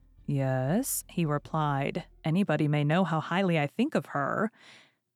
yes he replied anybody may know how highly i think of her